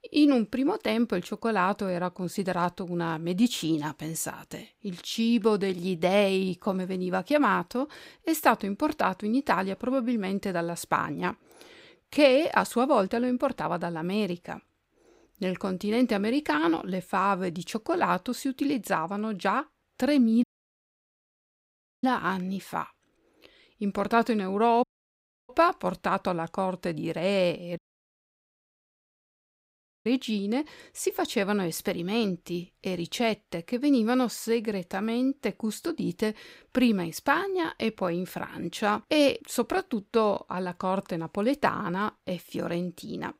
In un primo tempo il cioccolato era considerato una medicina, pensate. Il cibo degli dei, come veniva chiamato, è stato importato in Italia probabilmente dalla Spagna, che a sua volta lo importava dall'America. Nel continente americano le fave di cioccolato si utilizzavano già tremila anni fa. Importato in Europa, portato alla corte di re e regine, si facevano esperimenti e ricette che venivano segretamente custodite prima in Spagna e poi in Francia e soprattutto alla corte napoletana e fiorentina.